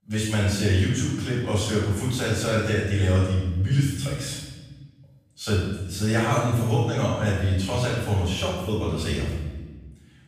hvis man ser YouTube-klip og søger på Futsal, så er det der, de laver de vildeste tricks. Så, så jeg har en forhåbning om, at vi trods alt får noget sjovt fodbold at se i aften.